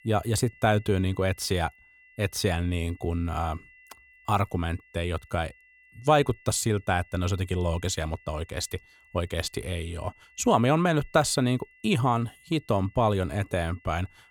Ja, ja sitten täytyy niinku etsiä, etsiä niinku, äh, argumentteja, jotka ei vaikuttaa siltä, että ne se jotenkin loogisia, mutta oikeasti oikeesti ei ole. Suomi on mennyt tässä niinku ihan hiton paljon eteenpäin,